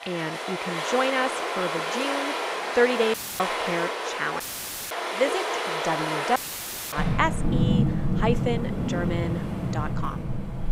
And you can join us for the June 30 day self care challenge. Visit www.se-german.com.